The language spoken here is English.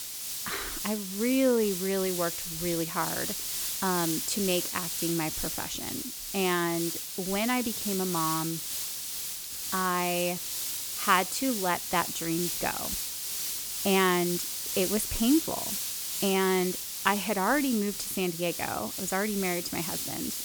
I really, really worked really hard um, to make acting my profession. And when I became a mom, I had to let that dream go. And it was painful. And I had already moved to San Diego. I was already married to my husband.